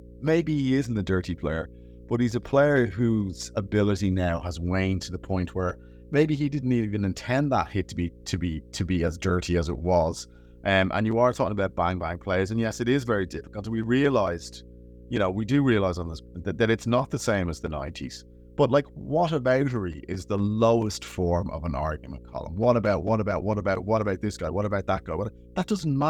Maybe he isn't a dirty player. But he's a player whose ability now has waned to the point where maybe he didn't even intend that hit to be to be to be as dirty as it was. Um, and you are talking about bang bang players, and yes, it is very difficult. So we realized, you know, we do realize on this that, that it's not the same as the nineties. But like, what aboutery is the lowest form of an argument column? What about what about what about what about this guy? What about that guy? About, that doesn't